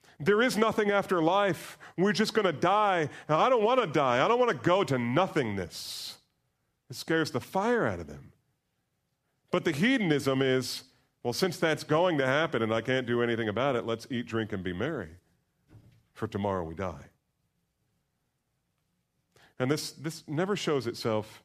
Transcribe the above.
there is nothing after life. We're just going to die. I don't want to die. I don't want to go to nothingness. It scares the fire out of them. But the hedonism is well, since that's going to happen and I can't do anything about it, let's eat, drink, and be merry. For tomorrow we die. And this, this never shows itself